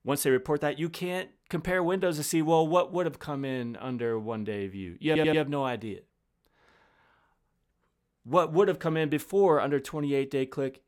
Once they report that, you can't compare windows to see, well, what would have come in under one day view? You have no idea. What would have come in before under 28 day click?